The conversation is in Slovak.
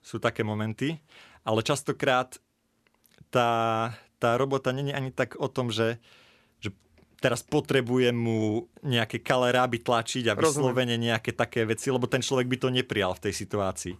sú také momenty, ale častokrát tá, tá robota není ani tak o tom, že, že teraz potrebuje mu nejaké kaleráby tlačiť a vyslovene nejaké také veci, lebo ten človek by to neprijal v tej situácii.